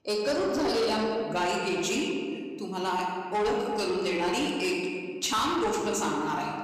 एकरूप झालेल्या गायिकेची तुम्हाला ओळख करून देणारी एक छान गोष्ट सांगणार आहे